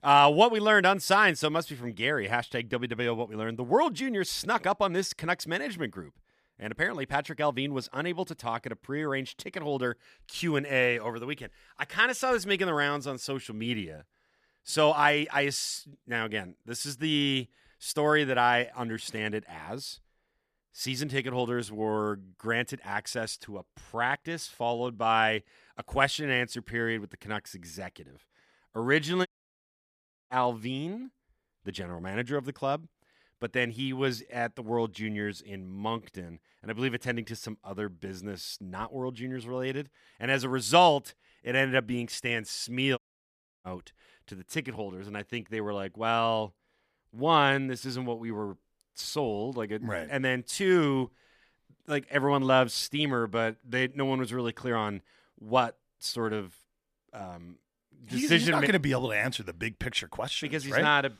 Uh, what we learned unsigned, so it must be from Gary. hashtag WW What we learned the World Juniors snuck up on this Canucks management group. And apparently, Patrick Alvine was unable to talk at a prearranged ticket holder Q and A over the weekend. I kind of saw this making the rounds on social media, so I, I. Now, again, this is the story that I understand it as. Season ticket holders were granted access to a practice, followed by a question and answer period with the Canucks executive. Originally, Alvine, the general manager of the club but then he was at the World Juniors in Moncton and i believe attending to some other business not world juniors related and as a result it ended up being Stan Smeal out to the ticket holders and i think they were like well one this isn't what we were sold like it, right. and then two like everyone loves steamer but they no one was really clear on what sort of um, decision he's not ma- going to be able to answer the big picture question because he's right? not a